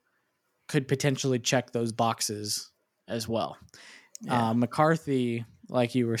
could potentially check those boxes as well. Yeah. Uh, McCarthy, like you